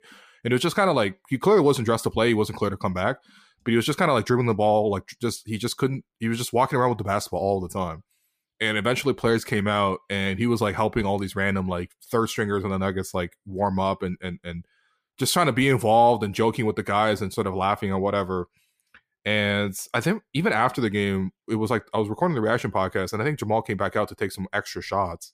and it was just kind of like he clearly wasn't dressed to play he wasn't clear to come back but he was just kind of like dribbling the ball like just he just couldn't he was just walking around with the basketball all the time and eventually players came out and he was like helping all these random, like third stringers and the nuggets like warm up and, and, and just trying to be involved and joking with the guys and sort of laughing or whatever. And I think even after the game, it was like, I was recording the reaction podcast and I think Jamal came back out to take some extra shots.